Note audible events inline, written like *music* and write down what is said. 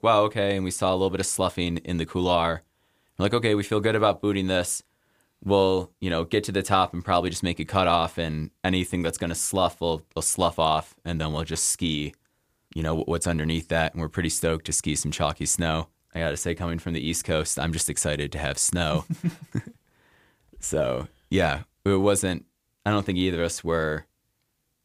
wow okay and we saw a little bit of sloughing in the couloir we're like okay we feel good about booting this we'll you know get to the top and probably just make a cut off and anything that's going to slough will we'll slough off and then we'll just ski you know what's underneath that and we're pretty stoked to ski some chalky snow I gotta say, coming from the East Coast, I'm just excited to have snow. *laughs* so, yeah, it wasn't. I don't think either of us were